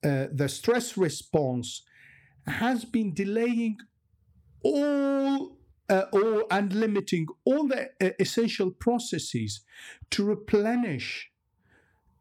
the stress response has been delaying all uh, or, and limiting all the uh, essential processes to replenish